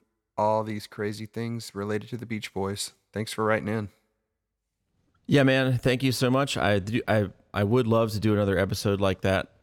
all these crazy things related to the Beach Boys. Thanks for writing in yeah man thank you so much I, do, I, I would love to do another episode like that